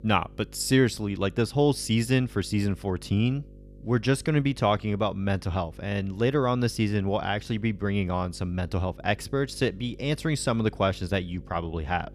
Nah, but seriously, like this whole season for season 14. We're just going to be talking about mental health. And later on this season, we'll actually be bringing on some mental health experts to be answering some of the questions that you probably